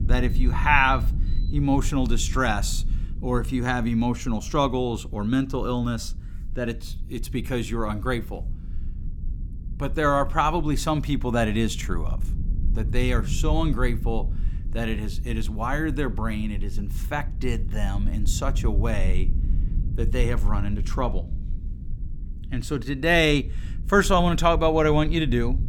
that if you have emotional distress or if you have emotional struggles or mental illness, that it's, it's because you're ungrateful. But there are probably some people that it is true of, that they are so ungrateful that it has, it has wired their brain, it has infected them in such a way. That they have run into trouble. And so today, first of all, I wanna talk about what I want you to do,